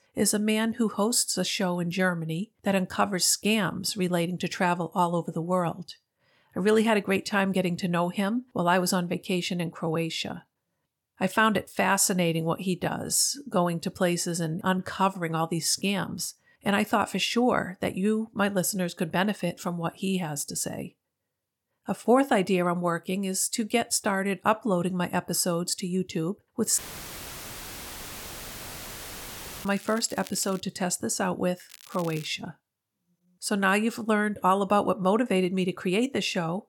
is a man who hosts a show in Germany that uncovers scams relating to travel all over the world. I really had a great time getting to know him while I was on vacation in Croatia. I found it fascinating what he does, going to places and uncovering all these scams, and I thought for sure that you my listeners could benefit from what he has to say. A fourth idea I'm working is to get started uploading my episodes to YouTube with some on my first episode to test this out with Croatia. So now you've learned all about what motivated me to create the show,